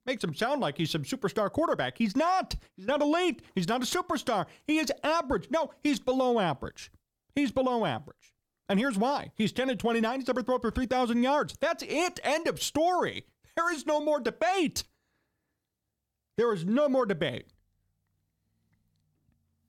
makes him sound like he's some superstar quarterback. He's not. He's not elite. He's not a superstar. He is average. No, he's below average. He's below average. And here's why. He's ten and twenty-nine. He's never thrown for three thousand yards. That's it. End of story. There is no more debate. There is no more debate.